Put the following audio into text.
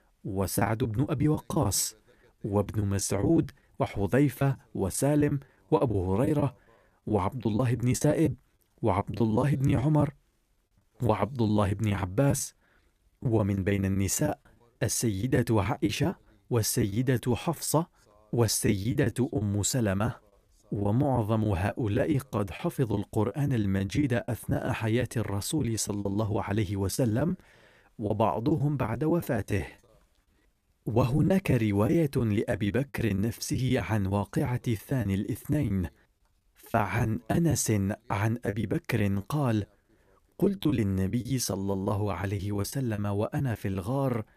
وسعد بن ابي وقاص وابن مسعود وحذيفه وسالم وابو هريره وعبد الله بن سائب وعبد الله بن عمر وعبد الله بن عباس ومن بين النساء السيده عائشه والسيده حفصه والسيده ام سلمه ومعظم هؤلاء قد حفظوا القران المجيد اثناء حياه الرسول صلى الله عليه وسلم وبعضهم بعد وفاته. وهناك رواية لأبي بكر نفسه عن واقعة ثاني الاثنين، فعن أنس عن أبي بكر قال: قلت للنبي صلى الله عليه وسلم وأنا في الغار